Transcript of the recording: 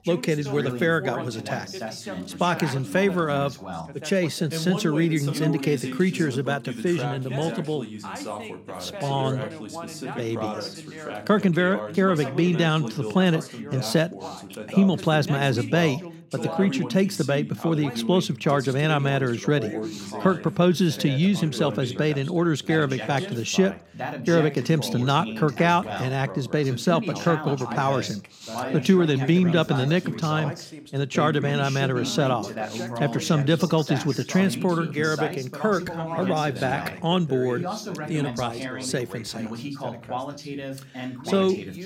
located where the Farragut was attacked. Spock is in favor of, the Chase, since sensor readings indicate the creature is about to fission into multiple. Spawned babies. Kirk and Vera- Garavik beam down to the planet and set Hemoplasma as a bait, but the creature takes the bait before the explosive charge of antimatter is ready. Kirk proposes to use himself as bait and orders Garavik back to the ship. Garavik attempts to knock Kirk out and act as bait himself, but Kirk overpowers him. The two are then beamed up in the nick of time, and the charge of antimatter is set off. After some difficulties with the transporter, Garavik and Kirk arrive back on board. The enterprise safe and sound. So uh,